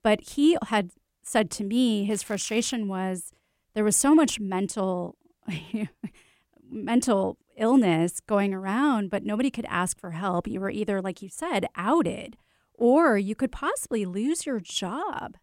But he had said to me his frustration was there was so much mental mental Illness going around, but nobody could ask for help. You were either, like you said, outed or you could possibly lose your job.